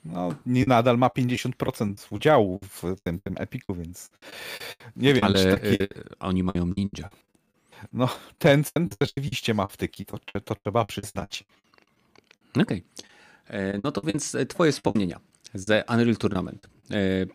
no, nie nadal ma 50% udziału w tym, tym epiku, więc nie wiem. Ale czy taki... yy, oni mają ninja. No, ten cent rzeczywiście ma wtyki. To, to trzeba przyznać. Okej. Okay. No to więc twoje wspomnienia z Unreal Tournament. E,